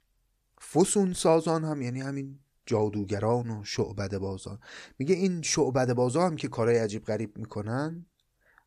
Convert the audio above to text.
فسون سازان هم یعنی همین جادوگران و شعبده بازان میگه این شعبده بازا هم که کارهای عجیب غریب میکنن